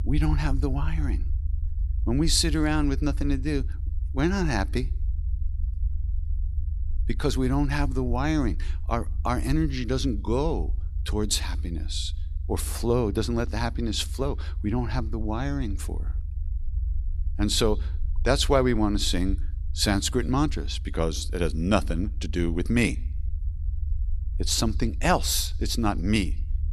We don't have the wiring. When we sit around with nothing to do, we're not happy because we don't have the wiring. Our our energy doesn't go towards happiness or flow. Doesn't let the happiness flow. We don't have the wiring for it, and so. That's why we want to sing Sanskrit mantras, because it has nothing to do with me. It's something else. It's not me.